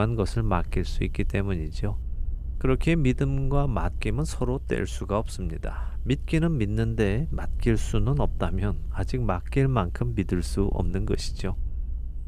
것을 맡길 수 있기 때문이지요. 그렇게 믿음과 맡김은 서로 뗄 수가 없습니다. 믿기는 믿는데 맡길 수는 없다면, 아직 맡길 만큼 믿을 수 없는 것이죠.